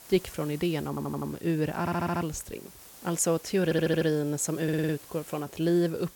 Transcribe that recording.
från idén om uralstring. Alltså teorin som utgår från att liv